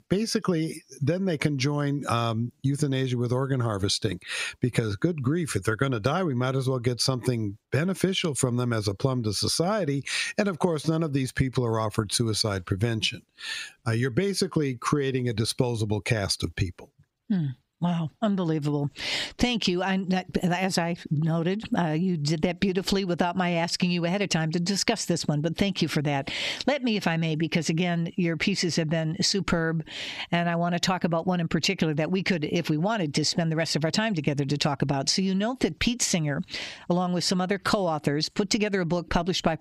basically, then they can join um, euthanasia with organ harvesting because, good grief, if they're going to die, we might as well get something beneficial from them as a plum to society. And of course, none of these people are offered suicide prevention. Uh, you're basically creating a disposable cast of people. Mm. Wow, unbelievable. Thank you. I, as I noted, uh, you did that beautifully without my asking you ahead of time to discuss this one, but thank you for that. Let me, if I may, because again, your pieces have been superb, and I want to talk about one in particular that we could, if we wanted to, spend the rest of our time together to talk about. So you note that Pete Singer. Along with some other co authors, put together a book published by